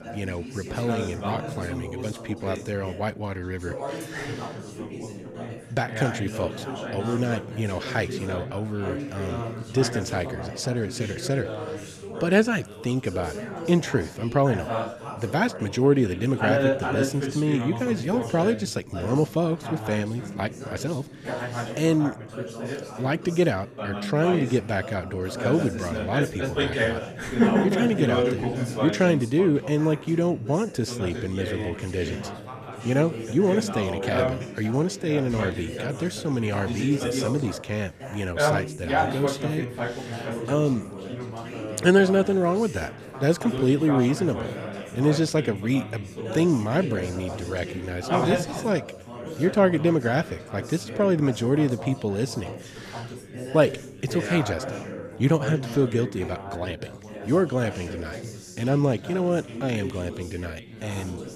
you know repelling and rock climbing, a bunch of people out there on Whitewater River, backcountry folks, overnight, you know, hikes, you know, over um distance hikers, et cetera, et cetera, et cetera. But as I think about it, in truth, I'm probably not. The vast majority of the demographic that listens to me, you guys, y'all are probably just like normal folks with families, like myself. And like to get out or trying to get back outdoors covid brought a lot of people back out you're trying to get out there you're trying to do and like you don't want to sleep in miserable conditions you know you want to stay in a cabin or you want to stay in an rv god there's so many rvs at some of these camp you know sites that i'll go stay um and there's nothing wrong with that that's completely reasonable and it's just like a re a thing my brain need to recognize no this is like your target demographic, like this is probably the majority of the people listening. Like, it's okay, Justin. You don't have to feel guilty about glamping. You're glamping tonight. And I'm like, you know what? I am glamping tonight. And